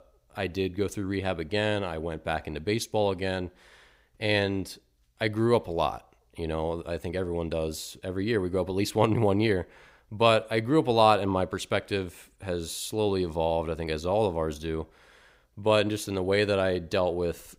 I did go through rehab again. I went back into baseball again, and I grew up a lot, you know, I think everyone does every year. We grow up at least one one year. But I grew up a lot, and my perspective has slowly evolved, I think, as all of ours do. But just in the way that I dealt with